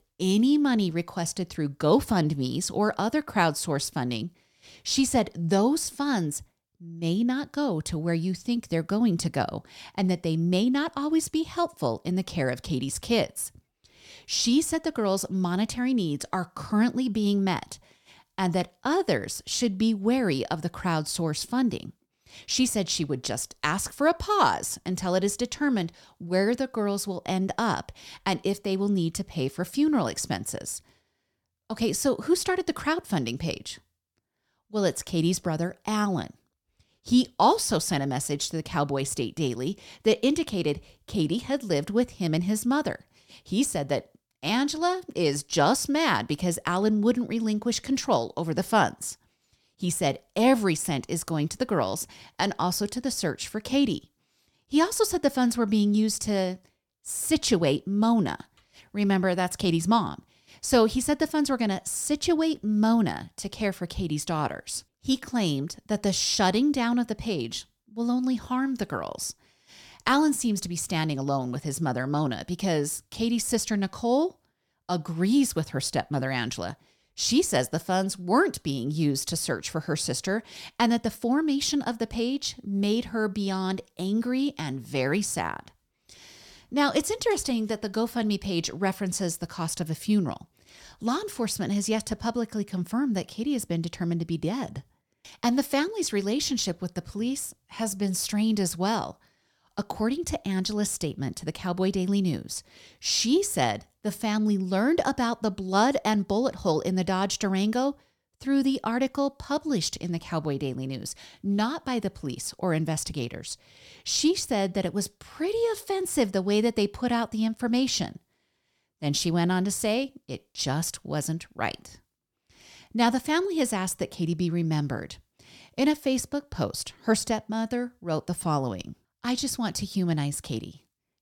any money requested through GoFundMe's or other crowdsource funding, she said those funds may not go to where you think they're going to go and that they may not always be helpful in the care of Katie's kids. She said the girls' monetary needs are currently being met and that others should be wary of the crowdsource funding she said she would just ask for a pause until it is determined where the girls will end up and if they will need to pay for funeral expenses okay so who started the crowdfunding page well it's katie's brother alan he also sent a message to the cowboy state daily that indicated katie had lived with him and his mother he said that angela is just mad because alan wouldn't relinquish control over the funds. He said every cent is going to the girls and also to the search for Katie. He also said the funds were being used to situate Mona. Remember, that's Katie's mom. So he said the funds were going to situate Mona to care for Katie's daughters. He claimed that the shutting down of the page will only harm the girls. Alan seems to be standing alone with his mother, Mona, because Katie's sister, Nicole, agrees with her stepmother, Angela. She says the funds weren't being used to search for her sister and that the formation of the page made her beyond angry and very sad. Now, it's interesting that the GoFundMe page references the cost of a funeral. Law enforcement has yet to publicly confirm that Katie has been determined to be dead. And the family's relationship with the police has been strained as well. According to Angela's statement to the Cowboy Daily News, she said, the family learned about the blood and bullet hole in the Dodge Durango through the article published in the Cowboy Daily News, not by the police or investigators. She said that it was pretty offensive the way that they put out the information. Then she went on to say it just wasn't right. Now the family has asked that Katie be remembered. In a Facebook post, her stepmother wrote the following I just want to humanize Katie.